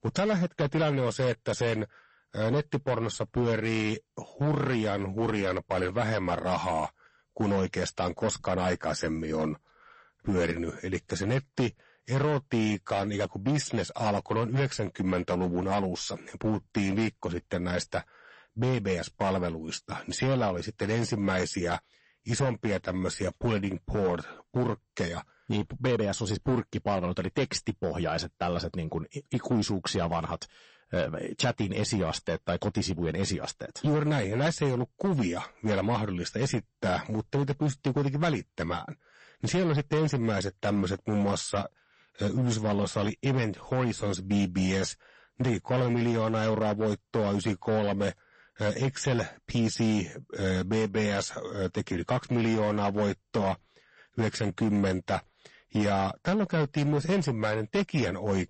Mutta tällä hetkellä tilanne on se, että sen nettipornossa pyörii hurjan hurjan paljon vähemmän rahaa kuin oikeastaan koskaan aikaisemmin on pyörinyt, eli se netti erotiikan ikään kuin bisnes alkoi noin 90-luvun alussa. Puhuttiin viikko sitten näistä BBS-palveluista. Siellä oli sitten ensimmäisiä isompia tämmöisiä pulling board-purkkeja. Niin, BBS on siis purkkipalvelut, eli tekstipohjaiset tällaiset niin kuin ikuisuuksia vanhat chatin esiasteet tai kotisivujen esiasteet. Juuri näin. Ja näissä ei ollut kuvia vielä mahdollista esittää, mutta niitä pystyttiin kuitenkin välittämään. Siellä on sitten ensimmäiset tämmöiset muun mm. muassa Yhdysvalloissa oli Event Horizons BBS, ne teki 3 miljoonaa euroa voittoa, 93. Excel PC BBS teki yli 2 miljoonaa voittoa, 90. Ja tällä käytiin myös ensimmäinen